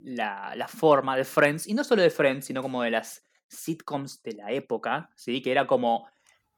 la, la forma de Friends, y no solo de Friends, sino como de las sitcoms de la época, ¿sí? que era como,